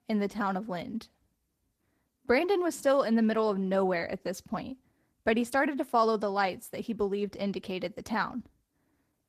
in the town of Lind. Brandon was still in the middle of nowhere at this point, but he started to follow the lights that he believed indicated the town.